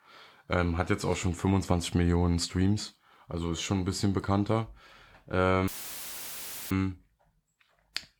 hat jetzt auch schon 25 Millionen Streams. Also ist schon ein bisschen bekannter. Ähm